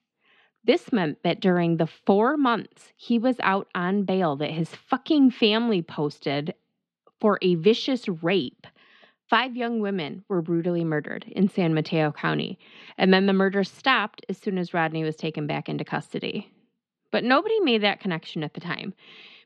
this meant that during the four months he was out on bail that his fucking family posted for a vicious rape five young women were brutally murdered in san mateo county and then the murder stopped as soon as rodney was taken back into custody but nobody made that connection at the time